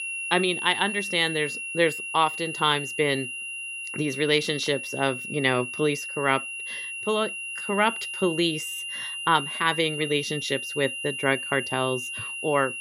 I mean, I understand there's there's oftentimes been these relationships of, you know, police corrupt, Pol- corrupt police, um, having relationships with the drug cartels or